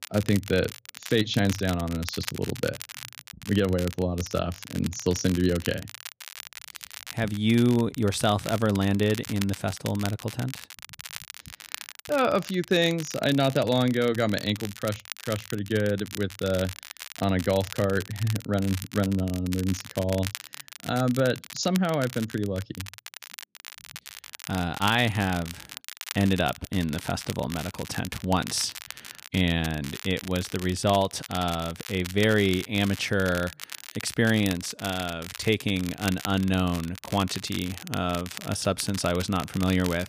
I think that. Fate shines down on us just a little bit. We get away with a lot of stuff and still seem to be okay. Have you yourself ever landed in the festival medical tent? Uh, a few things. I not that long ago got my ankle crushed pretty good with the uh, on a golf cart running running on an emergency call. Uh, but somehow I've been pretty lucky. Uh, I have ended up in the festival medical tent once. And it was the result of a very amateur experience of taking an unknown quantity of a substance I was not familiar